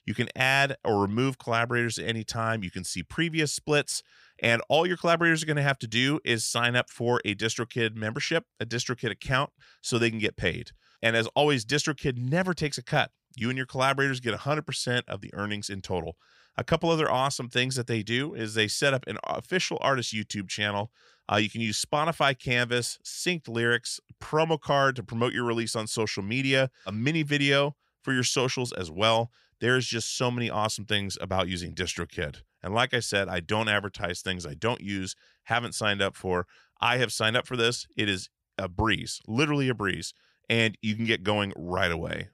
You can add or remove collaborators at any time. You can see previous splits. And all your collaborators are going to have to do is sign up for a DistroKid membership, a DistroKid account, so they can get paid. And as always, DistroKid never takes a cut. You and your collaborators get 100% of the earnings in total. A couple other awesome things that they do is they set up an official artist YouTube channel. Uh, you can use Spotify, Canvas, synced lyrics, promo card to promote your release on social media, a mini video for your socials as well. There's just so many awesome things about using DistroKid. And like I said, I don't advertise things I don't use, haven't signed up for. I have signed up for this, it is a breeze, literally a breeze. And you can get going right away.